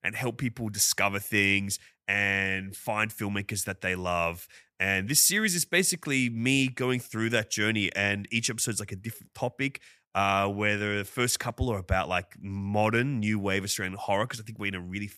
and help people discover things and find filmmakers that they love. And this series is basically me going through that journey and each episode is like a different topic. Uh, where the first couple are about like modern, new wave Australian horror, because I think we're in a really